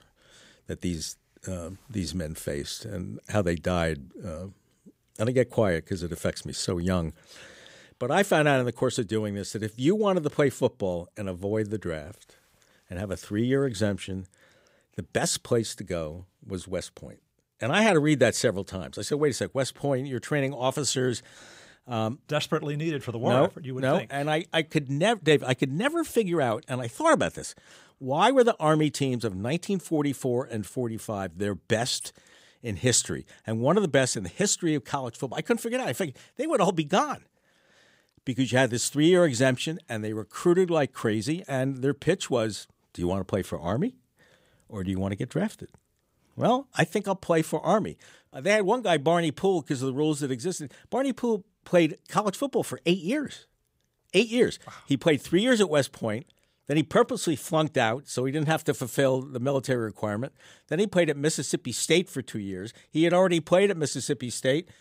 that these, uh, these men faced and how they died uh, and i get quiet because it affects me so young but i found out in the course of doing this that if you wanted to play football and avoid the draft and have a three year exemption, the best place to go was West Point. And I had to read that several times. I said, wait a sec, West Point, you're training officers. Um, Desperately needed for the war no, effort, you would no, think. and I, I could never, Dave, I could never figure out, and I thought about this why were the Army teams of 1944 and 45 their best in history and one of the best in the history of college football? I couldn't figure it out. I figured they would all be gone because you had this three year exemption and they recruited like crazy and their pitch was. Do you want to play for Army or do you want to get drafted? Well, I think I'll play for Army. They had one guy, Barney Poole, because of the rules that existed. Barney Poole played college football for eight years. Eight years. Wow. He played three years at West Point. Then he purposely flunked out so he didn't have to fulfill the military requirement. Then he played at Mississippi State for two years. He had already played at Mississippi State.